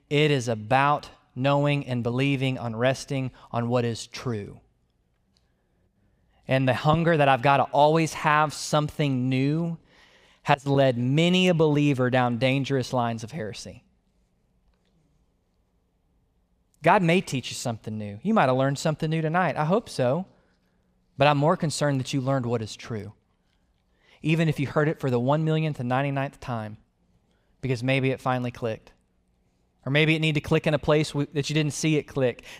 It is about knowing and believing on resting on what is true. And the hunger that I've got to always have something new has led many a believer down dangerous lines of heresy. God may teach you something new. You might have learned something new tonight. I hope so. But I'm more concerned that you learned what is true, even if you heard it for the 1 millionth and 99th time, because maybe it finally clicked. Or maybe it need to click in a place we, that you didn't see it click.